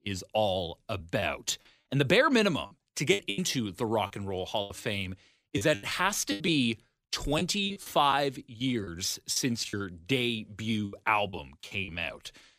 is all about. And the bare minimum to get into the Rock and Roll Hall of Fame is that it has to be 25 years since your debut album came out.